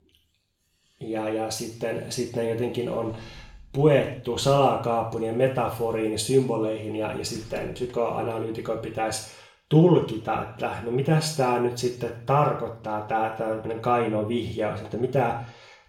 ja, ja sitten, sitten jotenkin on puettu salakaapun ja metaforiin ja symboleihin ja, ja, sitten psykoanalyytikon pitäisi tulkita, että no mitä tämä nyt sitten tarkoittaa, tämä kainovihjaus, että mitä,